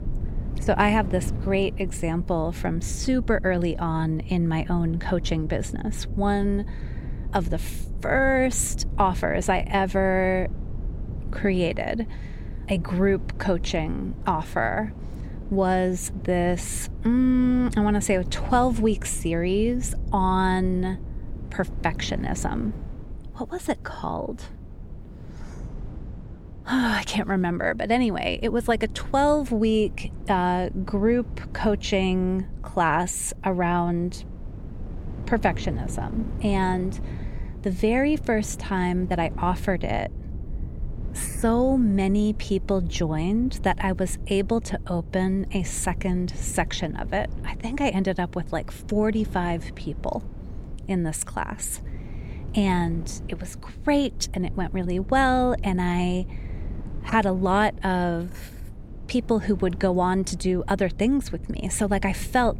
so i have this great example from super early on in my own coaching business one of the first offers i ever Created a group coaching offer was this, mm, I want to say a 12 week series on perfectionism. What was it called? Oh, I can't remember. But anyway, it was like a 12 week uh, group coaching class around perfectionism. And the very first time that I offered it, so many people joined that I was able to open a second section of it. I think I ended up with like 45 people in this class. And it was great and it went really well. And I had a lot of people who would go on to do other things with me. So, like, I